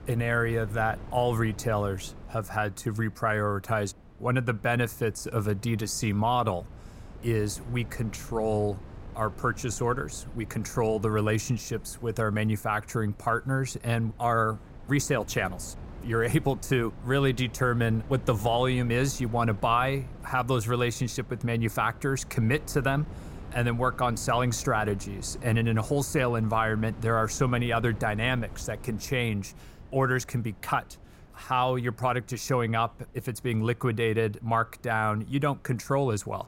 an area that all retailers have had to reprioritize. One of the benefits of a D2C model is we control. Our purchase orders. We control the relationships with our manufacturing partners and our resale channels. You're able to really determine what the volume is you want to buy, have those relationships with manufacturers, commit to them, and then work on selling strategies. And in a wholesale environment, there are so many other dynamics that can change. Orders can be cut. How your product is showing up, if it's being liquidated, marked down, you don't control as well.